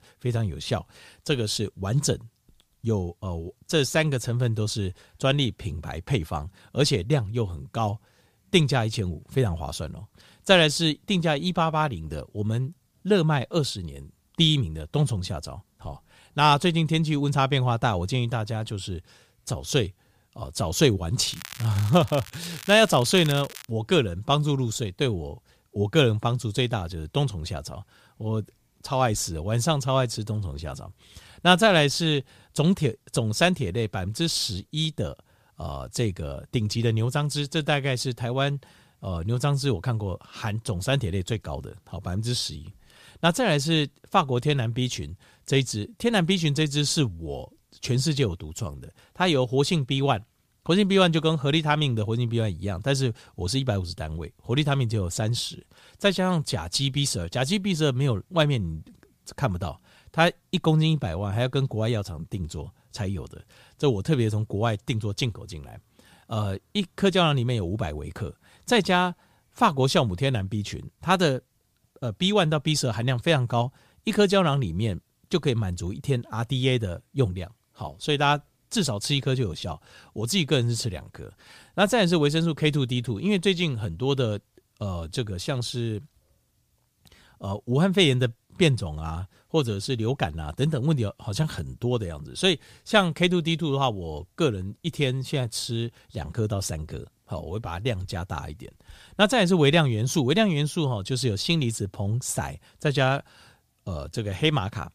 ，非常有效。这个是完整，有呃这三个成分都是专利品牌配方，而且量又很高，定价一千五非常划算哦。再来是定价一八八零的，我们热卖二十年第一名的冬虫夏草。那最近天气温差变化大，我建议大家就是早睡哦、呃，早睡晚起。那要早睡呢？我个人帮助入睡对我，我个人帮助最大就是冬虫夏草，我超爱吃，晚上超爱吃冬虫夏草。那再来是总铁总三铁类百分之十一的呃这个顶级的牛樟脂这大概是台湾呃牛樟芝我看过含总三铁类最高的，好百分之十一。那再来是法国天然 B 群。这一支天然 B 群，这一支是我全世界我独创的。它有活性 B one，活性 B one 就跟合力他命的活性 B one 一样，但是我是一百五十单位，合力他命只有三十。再加上甲基 B 十二，甲基 B 十二没有外面你看不到，它一公斤一百万，还要跟国外药厂定做才有的。这我特别从国外定做进口进来。呃，一颗胶囊里面有五百微克，再加法国酵母天然 B 群，它的呃 B one 到 B 十二含量非常高，一颗胶囊里面。就可以满足一天 RDA 的用量，好，所以大家至少吃一颗就有效。我自己个人是吃两颗。那再也是维生素 K two D two，因为最近很多的呃，这个像是呃武汉肺炎的变种啊，或者是流感啊等等问题，好像很多的样子。所以像 K two D two 的话，我个人一天现在吃两颗到三颗，好，我会把它量加大一点。那再也是微量元素，微量元素哈，就是有锌离子、硼、锑，再加呃这个黑玛卡。